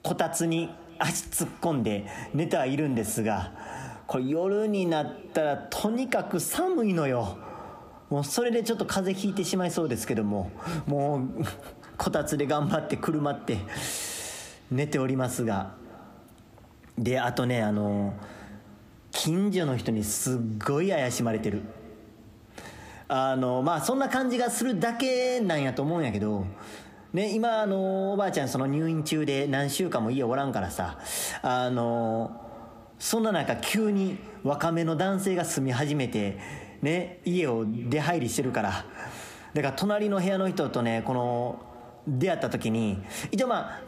こたつに足突っ込んで寝てはいるんですが、これ夜になったらとにかく寒いのよ。もうそれでちょっと風邪ひいてしまいそうですけども、もう、こたつで頑張って、車って寝ておりますが。で、あとね、あの、近所の人にすっごい怪しまれてる。あの、まあ、そんな感じがするだけなんやと思うんやけど、ね、今、あのー、おばあちゃんその入院中で何週間も家おらんからさ、あのー、そんな中急に若めの男性が住み始めて、ね、家を出入りしてるから、だから隣の部屋の人とね、この、出会った時に、一応ま